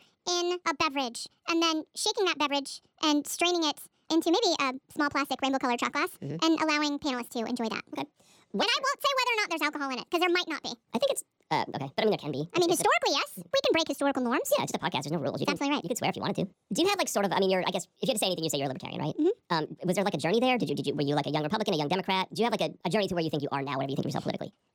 in a beverage and then shaking that beverage and straining it into maybe a small plastic rainbow colored shot glass mm-hmm. and allowing panelists to enjoy that. Okay. What's and your- I won't say whether or not there's alcohol in it because there might not be. I think it's. Uh, okay, but I mean, there can be. It's, I mean, historically, a, yes, we can break historical norms. Yeah, it's just a podcast. There's no rules. You can, absolutely right. You could swear if you wanted to. Do you have like sort of? I mean, you're. I guess if you had to say anything, you say you're a libertarian, right? Mm-hmm. Um, was there like a journey there? Did you? Did you? Were you like a young Republican, a young Democrat? Do you have like a, a journey to where you think you are now? Whatever you think of yourself politically.